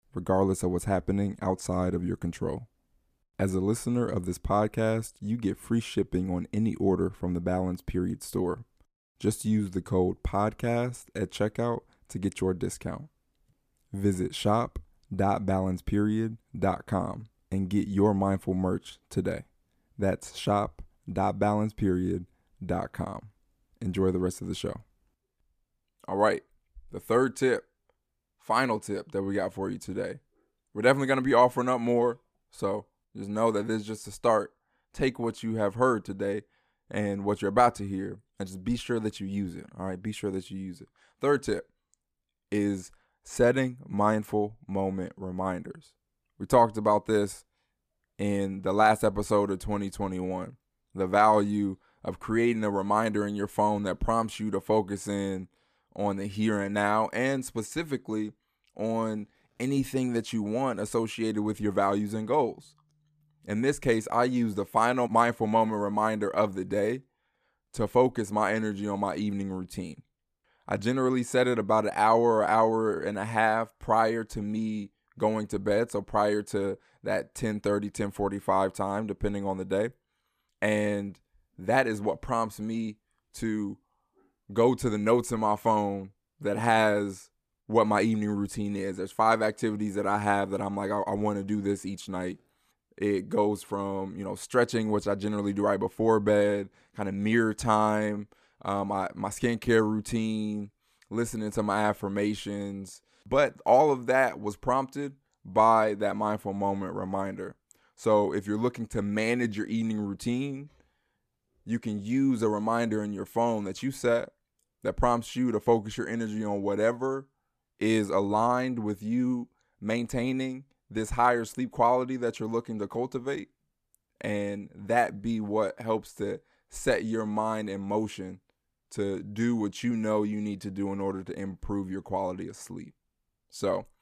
regardless of what's happening outside of your control. As a listener of this podcast, you get free shipping on any order from the Balance Period store. Just use the code PODCAST at checkout to get your discount. Visit shop.balanceperiod.com and get your mindful merch today. That's shop.balanceperiod.com. Enjoy the rest of the show. All right, the third tip, final tip that we got for you today. We're definitely gonna be offering up more, so just know that this is just a start. Take what you have heard today and what you're about to hear, and just be sure that you use it, all right? Be sure that you use it. Third tip is setting mindful moment reminders. We talked about this in the last episode of 2021 the value of creating a reminder in your phone that prompts you to focus in on the here and now and specifically on anything that you want associated with your values and goals. In this case, I use the final mindful moment reminder of the day to focus my energy on my evening routine. I generally set it about an hour, or hour and a half prior to me going to bed. So prior to that 10 30, 1045 time, depending on the day. And that is what prompts me to go to the notes in my phone that has what my evening routine is there's five activities that i have that i'm like i, I want to do this each night it goes from you know stretching which i generally do right before bed kind of mirror time um, my, my skincare routine listening to my affirmations but all of that was prompted by that mindful moment reminder so if you're looking to manage your evening routine you can use a reminder in your phone that you set that prompts you to focus your energy on whatever is aligned with you maintaining this higher sleep quality that you're looking to cultivate. And that be what helps to set your mind in motion to do what you know you need to do in order to improve your quality of sleep. So,